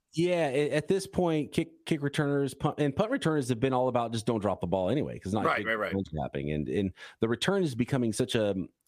Yeah, at this point, kick kick returners punt, and punt returners have been all about just don't drop the ball anyway because not right, kick, right, right. And and the return is becoming such a.